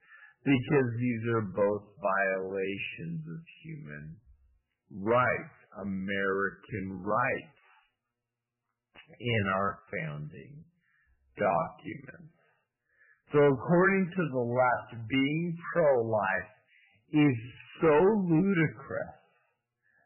because these are both violations of human rights, American rights in our founding documents. So, according to the left, being pro life is so ludicrous